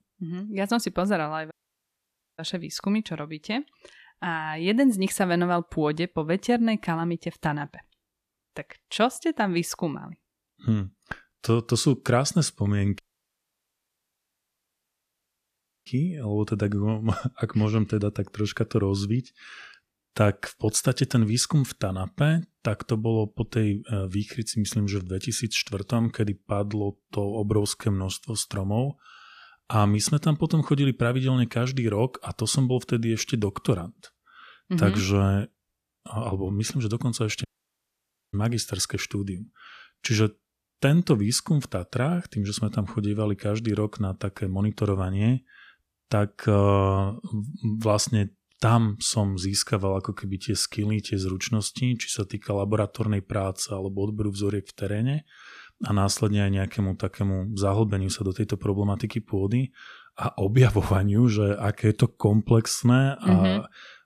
Ja som si pozerala aj vaše výskumy, čo robíte. A jeden z nich sa venoval pôde po veternej kalamite v Tanape. Tak čo ste tam vyskúmali? Hm. To, to, sú krásne spomienky, alebo teda, ak, ak môžem teda tak troška to rozvíť. tak v podstate ten výskum v Tanape, tak to bolo po tej výchryci, myslím, že v 2004, kedy padlo to obrovské množstvo stromov a my sme tam potom chodili pravidelne každý rok a to som bol vtedy ešte doktorant, mm-hmm. takže alebo myslím, že dokonca ešte magisterské štúdium, čiže tento výskum v Tatrách tým, že sme tam chodívali každý rok na také monitorovanie tak uh, vlastne tam som získaval ako keby tie skilly, tie zručnosti či sa týka laboratórnej práce alebo odboru vzoriek v teréne a následne aj nejakému takému zahlbeniu sa do tejto problematiky pôdy a objavovaniu, že aké je to komplexné a uh-huh.